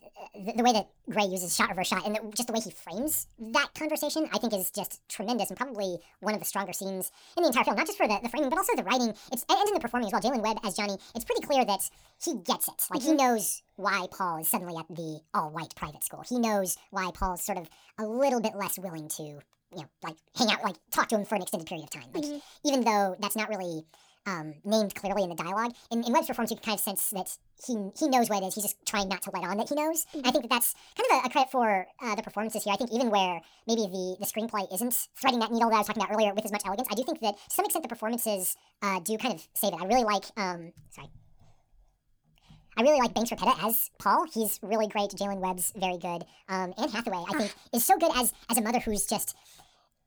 the, the way that gray uses shot reverse shot and the, just the way he frames that conversation I think is just tremendous and probably one of the stronger scenes in the entire film not just for the the framing but also the writing it's and, and in the performing as well Jalen Webb as Johnny it's pretty clear that he gets it like mm-hmm. he knows why Paul is suddenly at the all-white private school he knows why Paul's sort of a little bit less willing to, you know, like hang out, like talk to him for an extended period of time. Like, mm-hmm. he, even though that's not really um named clearly in the dialogue, in in Webb's performance, you can kind of sense that he he knows what it is. He's just trying not to let on that he knows. Mm-hmm. And I think that that's kind of a, a credit for uh the performances here. I think even where maybe the the screenplay isn't threading that needle that i was talking about earlier with as much elegance i do think that to some extent the performances uh do kind of save it i really like um sorry i really like banks repeta as paul he's really great jalen webb's very good um anne hathaway i oh. think is so good as as a mother who's just